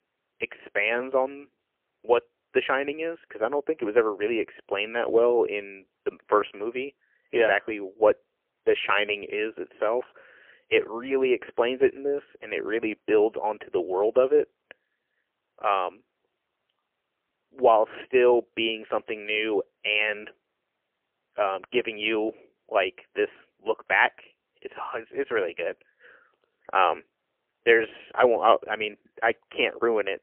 expands on what The Shining is because I don't think it was ever really explained that well in the first movie exactly yeah. what The Shining is itself. It really explains it in this and it really builds onto the world of it. Um, while still being something new and um, giving you like this look back, it's it's really good. Um, there's I won't I mean I can't ruin it.